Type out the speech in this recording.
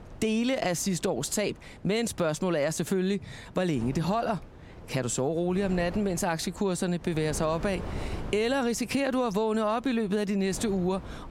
dele af sidste års tab. Men spørgsmålet er selvfølgelig, hvor længe det holder. Kan du sove roligt om natten, mens aktiekurserne bevæger sig opad? Eller risikerer du at vågne op i løbet af de næste uger,